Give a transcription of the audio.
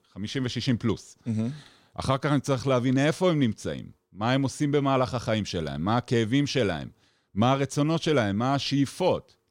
ו-60 פלוס. Mm-hmm. אחר כך אני צריך להבין איפה הם נמצאים, מה הם עושים במהלך החיים שלהם, מה הכאבים שלהם, מה הרצונות שלהם, מה השאיפות,